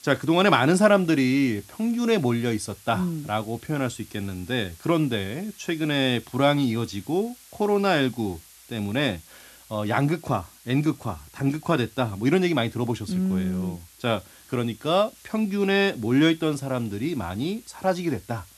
자 그동안에 많은 사람들이 평균에 몰려 있었다라고 음. 표현할 수 있겠는데 그런데 최근에 불황이 이어지고 코로나19 때문에. 어 양극화, n 극화, 단극화 됐다 뭐 이런 얘기 많이 들어보셨을 거예요. 음. 자, 그러니까 평균에 몰려있던 사람들이 많이 사라지게 됐다